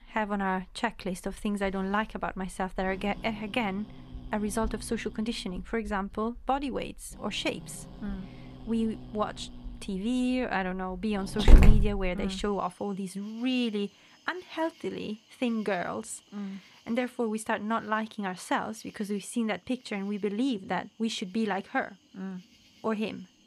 have on our checklist of things I don't like about myself that are again a result of social conditioning. For example, body weights or shapes. Mm. We watch. TV, or I don't know, be on social media where they mm. show off all these really unhealthily thin girls. Mm. And therefore, we start not liking ourselves because we've seen that picture and we believe that we should be like her mm. or him,